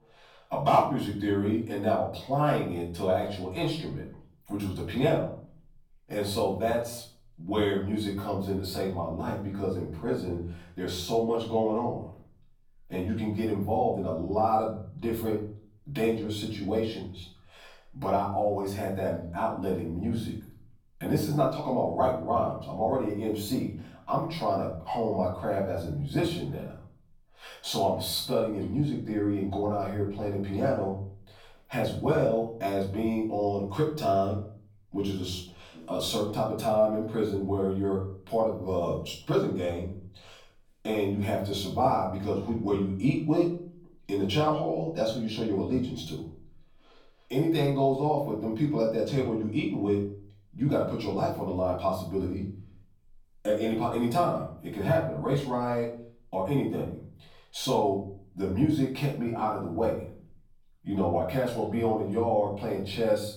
about music theory and now applying it to an actual instrument, which was the piano. And so that's where music comes in to save my life because in prison, there's so much going on. And you can get involved in a lot of different dangerous situations, but I always had that outlet in music. And this is not talking about writing rhymes, I'm already an MC. I'm trying to hone my craft as a musician now. So I'm studying music theory and going out here playing the piano, as well as being on Crip Time, which is a, a certain type of time in prison where you're part of a prison gang. And you have to survive because who, where you eat with in the chow hall, that's who you show your allegiance to. Anything goes off with them people at that table you eating with, you got to put your life on the line. Possibility, at any any time, it could happen—a race riot or anything. So the music kept me out of the way. You know, while Castro be on the yard playing chess,